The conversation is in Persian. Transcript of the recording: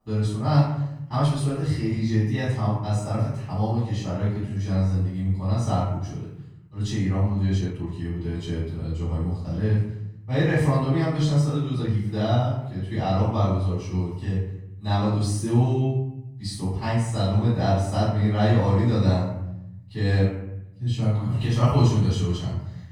برسونن همش به صورت خیلی جدی از طرف تمام کشورهایی که توشن زندگی میکنن سرکوب شده حالا چه ایران بوده چه ترکیه بوده چه جاهای مختلف و یه رفراندومی هم داشتن سال 2017 که توی عراق برگزار شد که 93 و 25 صدم درصد به این رأی آری دادن که کشور خودشون خودش داشته باشن